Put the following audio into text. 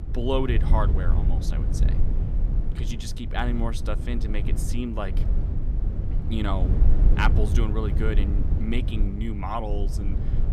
bloated hardware, almost, I would say. Because you just keep adding more stuff in to make it seem like, you know, Apple's doing really good and making new models and